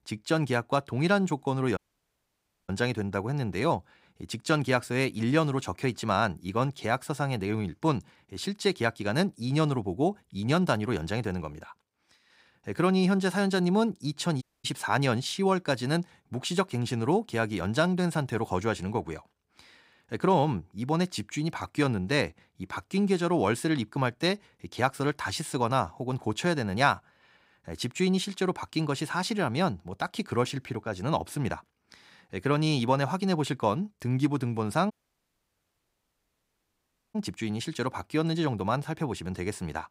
직전 계약과 동일한 조건으로 연장이 된다고 했는데요. 직전 계약서에 1년으로 적혀 있지만, 이건 계약서상의 내용일 뿐, 실제 계약 기간은 2년으로 보고 2년 단위로 연장이 되는 겁니다. 그러니 현재 사연자님은 2024년 10월까지는 묵시적 갱신으로 계약이 연장된 상태로 거주하시는 거고요. 그럼 이번에 집주인이 바뀌었는데 이 바뀐 계좌로 월세를 입금할 때 계약서를 다시 쓰거나 혹은 고쳐야 되느냐? 집주인이 실제로 바뀐 것이 사실이라면 뭐 딱히 그러실 필요까지는 없습니다. 그러니 이번에 확인해 보실 건 등기부 등본상 집주인이 실제로 바뀌었는지 정도만 살펴보시면 되겠습니다.